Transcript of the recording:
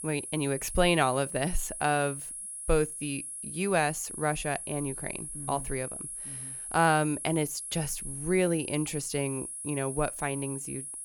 and you explain all of this of both the us russia and ukraine mm-hmm. all three of them mm-hmm. Um, and it's just really interesting, you know, what findings you,